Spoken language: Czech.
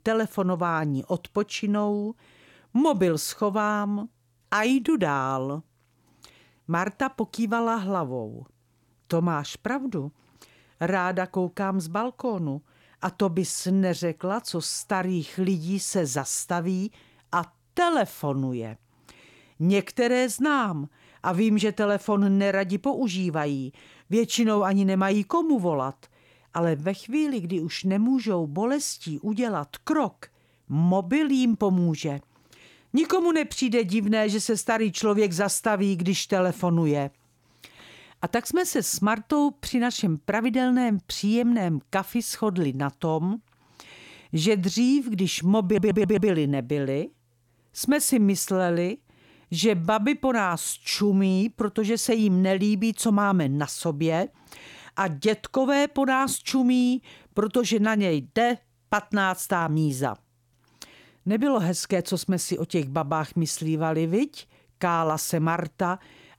telefonování odpočinou, mobil schovám a jdu dál. Marta pokývala hlavou. To máš pravdu. Ráda koukám z balkónu, a to bys neřekla, co starých lidí se zastaví telefonuje. Některé znám a vím, že telefon neradi používají. Většinou ani nemají komu volat, ale ve chvíli, kdy už nemůžou bolestí udělat krok, mobil jim pomůže. Nikomu nepřijde divné, že se starý člověk zastaví, když telefonuje. A tak jsme se s Martou při našem pravidelném příjemném kafi shodli na tom, že dřív, když mobily nebyly, jsme si mysleli, že baby po nás čumí, protože se jim nelíbí, co máme na sobě a dětkové po nás čumí, protože na něj jde patnáctá míza. Nebylo hezké, co jsme si o těch babách myslívali, viď? Kála se Marta